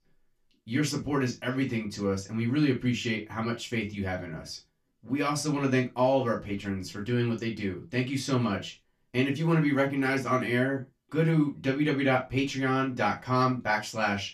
your support is everything to us and we really appreciate how much faith you have in us we also want to thank all of our patrons for doing what they do thank you so much and if you want to be recognized on air go to www.patreon.com backslash